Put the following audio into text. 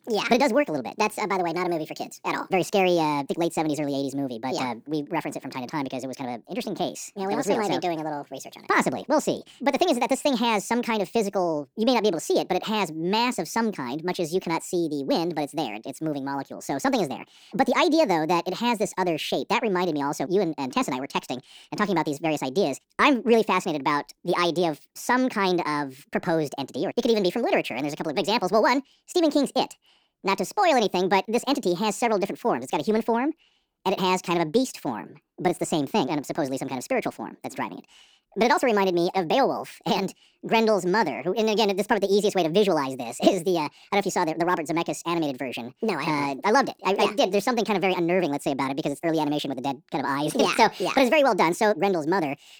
Yeah. But it does work a little bit. That's, uh, by the way, not a movie for kids at all. Very scary, uh, I think late 70s, early 80s movie. But yeah. uh, we reference it from time to time because it was kind of an interesting case. Yeah, we also might so be doing a little research on it. Possibly. We'll see. But the thing is that this thing has some kind of physical. You may not be able to see it, but it has mass of some kind, much as you cannot see the wind, but it's there. It's moving molecules. So something is there. But the idea, though, that it has this other shape, that reminded me also, you and, and Tess and I were texting and talking about these various ideas. I'm really fascinated about the idea of some kind of proposed entity, or it could even be from literature. And there's a couple of examples. Well, one, Stephen King's it. Not to spoil anything, but this entity has several different forms. It's got a human form and it has kind of a beast form, but it's the same thing and supposedly some kind of spiritual form that's driving it. But it also reminded me of Beowulf and. Grendel's mother, who, and again, this is probably the easiest way to visualize this is the. Uh, I don't know if you saw the the Robert Zemeckis animated version. No, I haven't. Uh, I loved it. I, yeah. I did. There's something kind of very unnerving, let's say, about it because it's early animation with the dead kind of eyes. Yeah. so, yeah. But it's very well done. So, Grendel's mother,